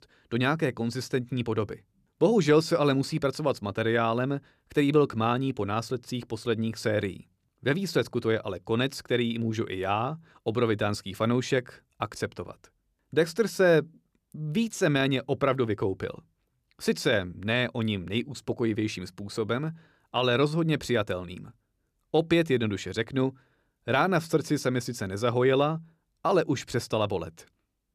do nějaké konzistentní podoby. Bohužel se ale musí pracovat s materiálem, který byl k mání po následcích posledních sérií. Ve výsledku to je ale konec, který můžu i já, obrovitánský fanoušek, akceptovat. Dexter se víceméně opravdu vykoupil. Sice ne o ním nejuspokojivějším způsobem, ale rozhodně přijatelným. Opět jednoduše řeknu: rána v srdci se mi sice nezahojila, ale už přestala bolet.